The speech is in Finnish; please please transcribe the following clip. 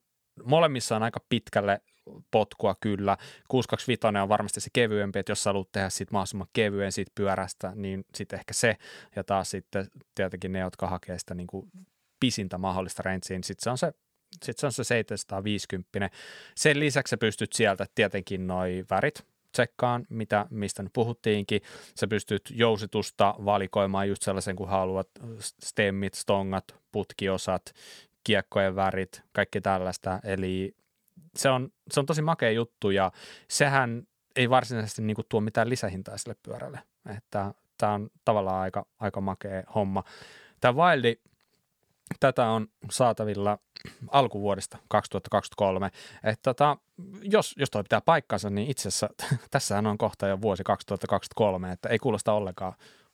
molemmissa on aika pitkälle potkua kyllä, 625 on varmasti se kevyempi, että jos haluat tehdä siitä mahdollisimman kevyen siitä pyörästä, niin sitten ehkä se, ja taas sitten tietenkin ne, jotka hakee sitä niin pisintä mahdollista rentsiä, niin sitten se, se, sit se on se 750, sen lisäksi sä pystyt sieltä tietenkin noi värit tsekkaan, mitä, mistä nyt puhuttiinkin, sä pystyt jousitusta valikoimaan just sellaisen kuin haluat, stemmit, stongat, putkiosat, kiekkojen värit, kaikki tällaista, eli se on, se on, tosi makea juttu ja sehän ei varsinaisesti niinku tuo mitään lisähintaa sille pyörälle. tämä on tavallaan aika, aika makea homma. Tämä Wildi, tätä on saatavilla alkuvuodesta 2023. Että, tota, jos, jos toi pitää paikkansa, niin itse asiassa tässähän on kohta jo vuosi 2023, että ei kuulosta ollenkaan